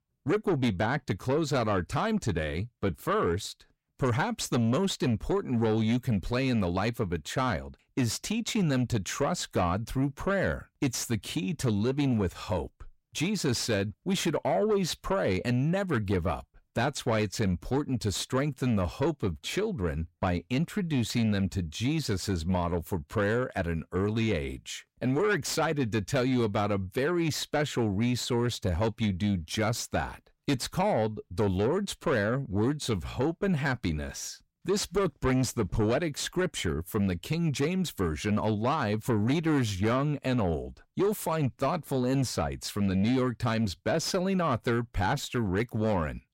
Rick will be back to close out our time today, but first Perhaps the most important role you can play in the life of a child is teaching them to trust God through prayer. It's the key to living with hope. Jesus said, We should always pray and never give up. That's why it's important to strengthen the hope of children by introducing them to Jesus' model for prayer at an early age. And we're excited to tell you about a very special resource to help you do just that. It's called The Lord's Prayer Words of Hope and Happiness. This book brings the poetic scripture from the King James Version alive for readers, young and old. You'll find thoughtful insights from the New York Times bestselling author, Pastor Rick Warren,